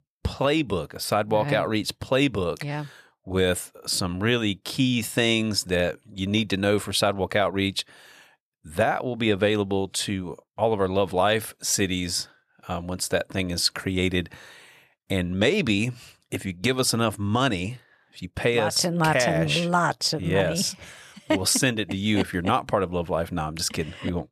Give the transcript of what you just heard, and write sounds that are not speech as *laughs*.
playbook, a sidewalk right. outreach playbook, yeah. with some really key things that you need to know for sidewalk outreach. That will be available to all of our Love Life cities um, once that thing is created. And maybe if you give us enough money, if you pay lots us lots and lots cash, and lots of yes, money, *laughs* we'll send it to you. If you're not part of Love Life, No, I'm just kidding. We won't.